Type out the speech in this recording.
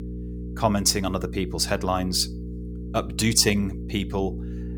commenting on other people's headlines, upduting people,